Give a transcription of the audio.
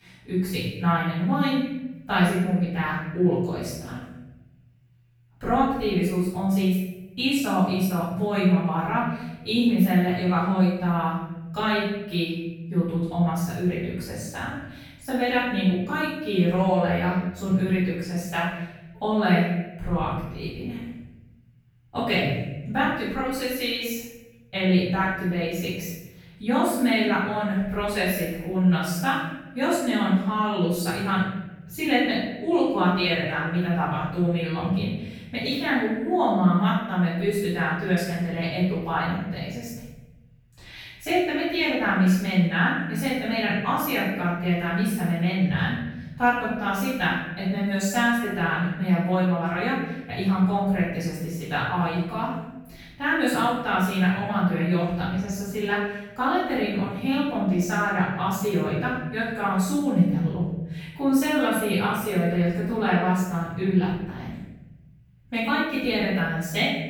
yksi nainen vain, tai sit mun pitää ulkoistaa. Proaktiivisuus on siis iso, iso voimavara ihmiselle, joka hoitaa kaikki jutut omassa yrityksessään. Sä vedät niin kuin kaikki rooleja sun yrityksessä ole, Proaktiivinen. Okei, okay. back to processes, eli back to basics. Jos meillä on prosessit kunnossa, jos ne on hallussa ihan sille, että me ulkoa tiedetään, mitä tapahtuu milloinkin, me ikään kuin huomaamatta me pystytään työskentelemään etupainotteisesti. Se, että me tiedetään, missä mennään, ja se, että meidän asiakkaat tietää, missä me mennään, tarkoittaa sitä, että me myös säästetään meidän voimavaroja ja ihan konkreettisesti sitä aikaa. Tämä myös auttaa siinä oman työn johtamisessa, sillä kalenteriin on helpompi saada asioita, jotka on suunnitellut, kuin sellaisia asioita, jotka tulee vastaan yllättäen. Me kaikki tiedetään se,